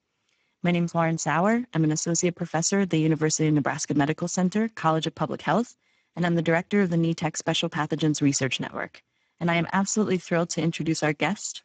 My name is Lauren Sauer. I'm an associate professor at the University of Nebraska Medical Center, College of Public Health, and I'm the director of the NETEC Special Pathogens Research Network. And I am absolutely thrilled to introduce our guest